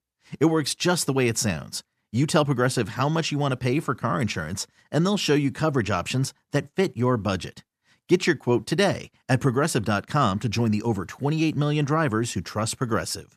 It works just the way it sounds. You tell Progressive how much you want to pay for car insurance, and they'll show you coverage options that fit your budget. Get your quote today at progressive.com to join the over 28 million drivers who trust Progressive.